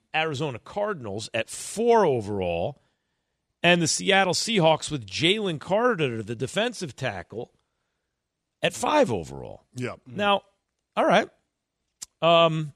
Arizona Cardinals at four overall. And the Seattle Seahawks with Jalen Carter, the defensive tackle. At five overall. Yeah. Now, all right. Um,